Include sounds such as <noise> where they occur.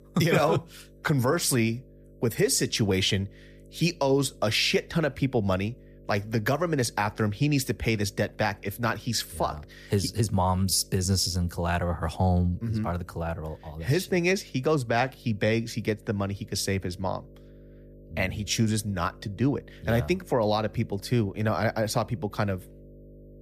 <laughs> you know, conversely, with his situation, he owes a shit ton of people money like the government is after him he needs to pay this debt back if not he's yeah. fucked his, he, his mom's business is in collateral her home mm-hmm. is part of the collateral all this his shit. thing is he goes back he begs he gets the money he could save his mom mm-hmm. and he chooses not to do it and yeah. i think for a lot of people too you know i, I saw people kind of